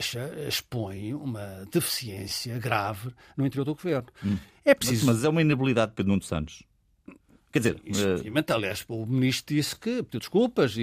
expõe uma deficiência grave no interior do governo. É preciso. Mas é uma inabilidade de Pedro Nuno dos Santos. Quer dizer... Isso, é... Aliás, o ministro disse que pediu desculpas